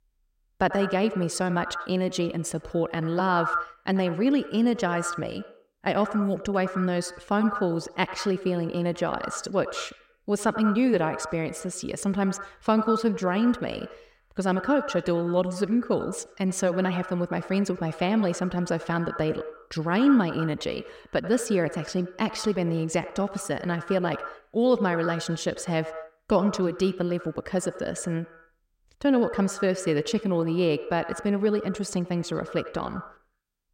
But they gave me so much energy and support and love, and they really energized me. I often walked away from those phone calls actually feeling energized, which was something new that I experienced this year. Sometimes phone calls have drained me. 'Cause I'm a coach, I do a lot of Zoom calls. And so when I have them with my friends or with my family, sometimes I've found that they drain my energy. But this year it's actually actually been the exact opposite. And I feel like all of my relationships have gotten to a deeper level because of this. And don't know what comes first there, the chicken or the egg, but it's been a really interesting thing to reflect on.